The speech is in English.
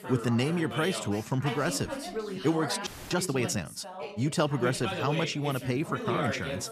with the Name Your Price tool from Progressive. It works just the way it sounds. You tell Progressive how much you want to pay for car insurance,